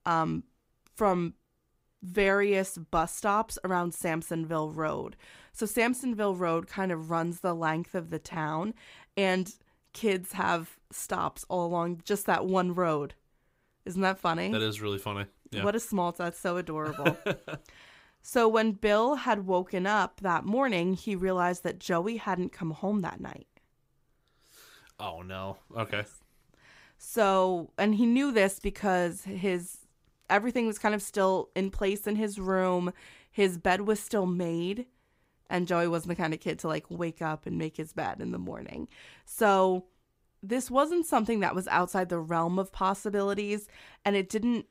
um, from various bus stops around samsonville road so samsonville road kind of runs the length of the town and kids have stops all along just that one road isn't that funny that is really funny yeah. what a small that's so adorable so when bill had woken up that morning he realized that joey hadn't come home that night oh no okay yes. so and he knew this because his Everything was kind of still in place in his room. His bed was still made. And Joey wasn't the kind of kid to like wake up and make his bed in the morning. So this wasn't something that was outside the realm of possibilities. And it didn't